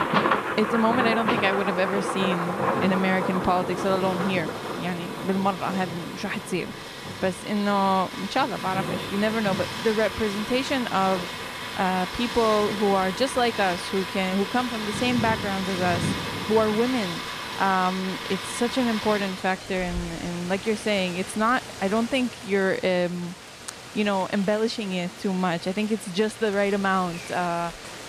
it's a moment I don't think I would have ever seen in American politics let alone here you never know but the representation of uh, people who are just like us who can who come from the same backgrounds as us, who are women um it's such an important factor and and like you're saying it's not i don't think you're um you know embellishing it too much i think it's just the right amount uh